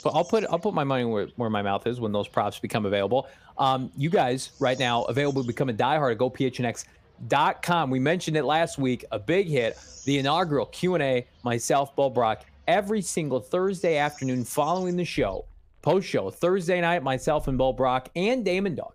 but i'll put i'll put my money where, where my mouth is when those props become available um, you guys right now available to become a diehard at go phnx.com we mentioned it last week a big hit the inaugural q&a myself bull brock every single thursday afternoon following the show post show thursday night myself and Bull brock and damon